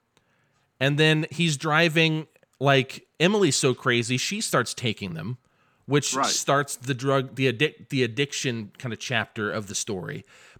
And then he's driving like Emily's so crazy, she starts taking them, which right. starts the drug, the addic- the addiction kind of chapter of the story.